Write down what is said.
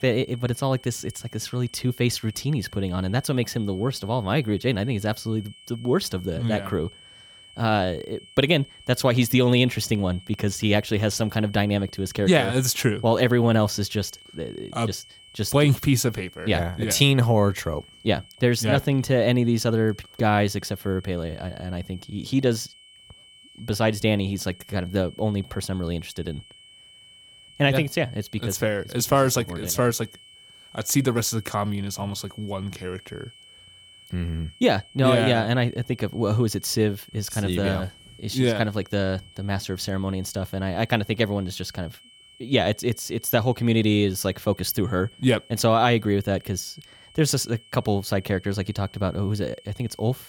that, it, it, but it's all like this. It's like this really two faced routine he's putting on, and that's what makes him the worst of all. Of them. I agree, with Jane. I think he's absolutely the, the worst of the that yeah. crew. Uh, it, but again, that's why he's the only interesting one because he actually has some kind of dynamic to his character. Yeah, that's true. While everyone else is just uh, a just, just blank just, piece of paper. Yeah. Yeah, yeah, a teen horror trope. Yeah, there's yeah. nothing to any of these other guys except for Pele, and I think he, he does. Besides Danny, he's like kind of the only person I'm really interested in. And I yeah. think it's, yeah, it's because it's fair it's as, because far as, like, it. as far as like as far as like, I see the rest of the commune is almost like one character. Mm-hmm. Yeah, no, yeah, yeah. and I, I think of who is it? Siv is kind CBL. of the. Is she's yeah. kind of like the, the master of ceremony and stuff? And I, I kind of think everyone is just kind of yeah. It's it's it's the whole community is like focused through her. Yep, and so I agree with that because there's just a couple of side characters like you talked about oh who's it i think it's ulf